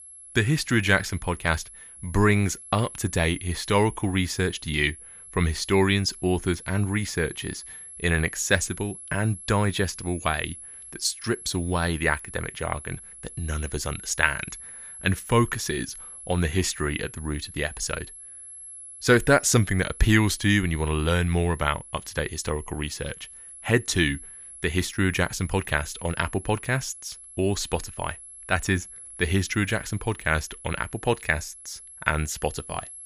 The History of Jackson podcast brings up to date historical research to you from historians, authors, and researchers in an accessible and digestible way that strips away the academic jargon that none of us understand and focuses on the history at the root of the episode. So, if that's something that appeals to you and you want to learn more about up to date historical research, head to the History of Jackson podcast on Apple Podcasts or Spotify. That is the History of Jackson podcast on Apple Podcasts and Spotify.